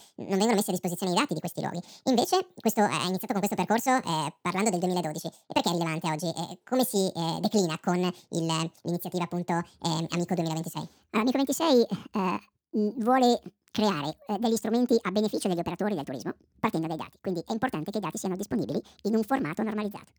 non vengono messi a disposizione i dati di questi luoghi. Invece, questo, eh, è iniziato con questo percorso. Eh, Parlando del 2012, e perché è rilevante oggi? Eh, come si eh, declina con il, l'iniziativa appunto, eh, Amico 2026? Allora, Amico 26 eh, vuole creare eh, degli strumenti a beneficio degli operatori del turismo, partendo dai dati. Quindi è importante che i dati siano disponibili in un formato normalizzato